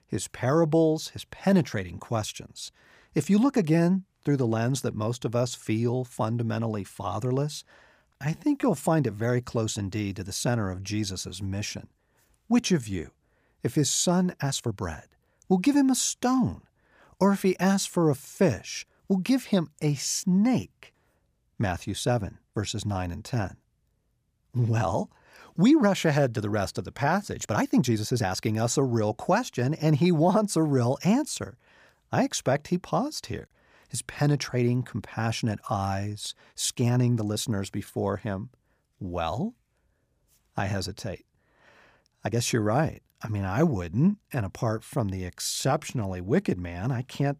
his parables, his penetrating questions. If you look again through the lens that most of us feel fundamentally fatherless, I think you'll find it very close indeed to the center of Jesus' mission. Which of you, if his son asks for bread, will give him a stone? Or if he asks for a fish, will give him a snake? Matthew 7. Verses 9 and 10. Well, we rush ahead to the rest of the passage, but I think Jesus is asking us a real question and he wants a real answer. I expect he paused here, his penetrating, compassionate eyes scanning the listeners before him. Well? I hesitate. I guess you're right. I mean, I wouldn't, and apart from the exceptionally wicked man, I can't